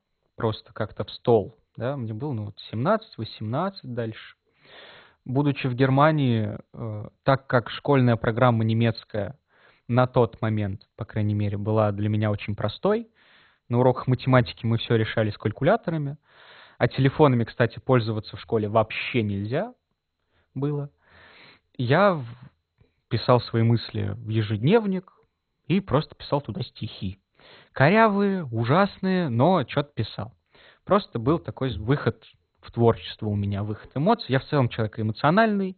Просто как-то в стол. Да, мне было ну, 17-18 дальше. Будучи в Германии, так как школьная программа немецкая на тот момент, по крайней мере, была для меня очень простой, на уроках математики мы все решали с калькуляторами, а телефонами, кстати, пользоваться в школе вообще нельзя было. Я писал свои мысли в ежедневник и просто писал туда стихи. Корявые, ужасные, но что-то писал. Просто был такой выход в творчество у меня, выход эмоций. Я в целом человек эмоциональный,